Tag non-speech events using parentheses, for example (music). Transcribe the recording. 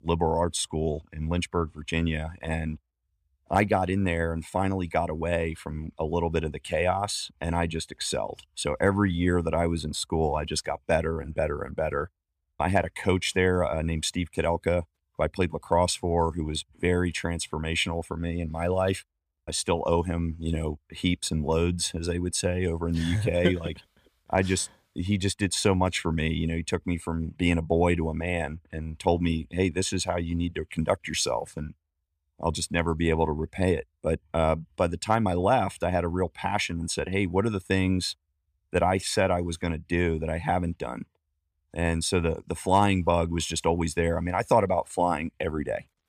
liberal arts school in Lynchburg, Virginia, and I got in there and finally got away from a little bit of the chaos and I just excelled. So every year that I was in school, I just got better and better and better. I had a coach there uh, named Steve Kadelka, who I played lacrosse for, who was very transformational for me in my life. I still owe him, you know, heaps and loads, as they would say over in the UK. (laughs) like I just, he just did so much for me. You know, he took me from being a boy to a man and told me, hey, this is how you need to conduct yourself. And, I'll just never be able to repay it. But uh, by the time I left, I had a real passion and said, "Hey, what are the things that I said I was going to do that I haven't done?" And so the the flying bug was just always there. I mean, I thought about flying every day.